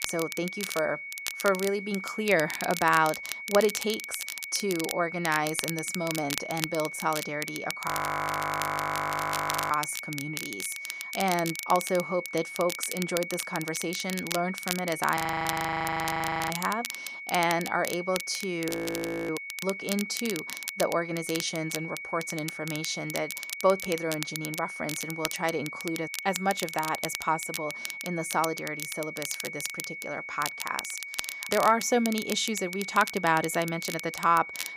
So, thank you for. For really being clear about what it takes to organize in this moment and build solidarity across communities. And also, hope that folks enjoyed this conversation, learned from it as I have, and are able to. Look into the organizations and reports and information that both Pedro and Janine reference, and we'll try to include as much of that as possible in the solidarity syllabus for this particular podcast. There are so many issues that we've talked about, as I mentioned at the top